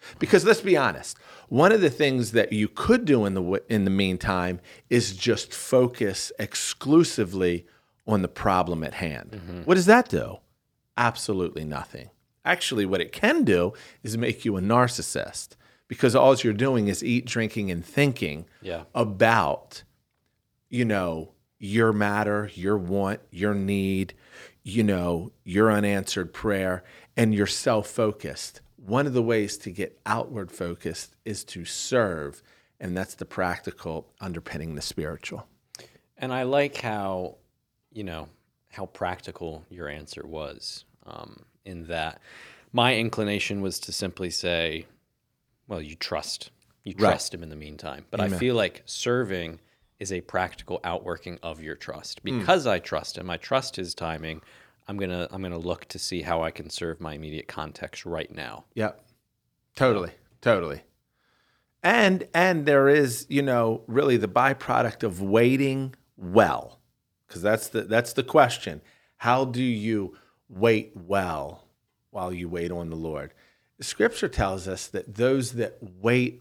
Because let's be honest, One of the things that you could do in the in the meantime is just focus exclusively, on the problem at hand mm-hmm. what does that do absolutely nothing actually what it can do is make you a narcissist because all you're doing is eat drinking and thinking yeah. about you know your matter your want your need you know your unanswered prayer and you're self-focused one of the ways to get outward focused is to serve and that's the practical underpinning the spiritual and i like how you know how practical your answer was. Um, in that, my inclination was to simply say, "Well, you trust you trust right. him in the meantime." But Amen. I feel like serving is a practical outworking of your trust because mm. I trust him. I trust his timing. I'm gonna I'm gonna look to see how I can serve my immediate context right now. Yep, totally, totally. And and there is you know really the byproduct of waiting well that's the that's the question how do you wait well while you wait on the lord the scripture tells us that those that wait